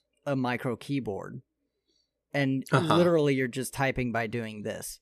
a micro keyboard, and uh-huh. literally you're just typing by doing this.